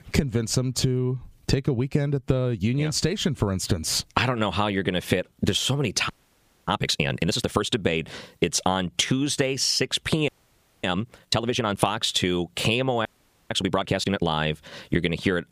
convince them to take a weekend at the Union yeah. Station, for instance. I don't know how you're going to fit. There's so many topics, in, and this is the first debate. It's on Tuesday, 6 p.m. Television on Fox 2. KMOX will be broadcasting it live. You're going to hear it